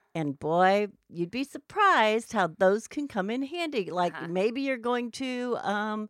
And boy, you'd be surprised how those can come in handy. Like uh-huh. maybe you're going to um,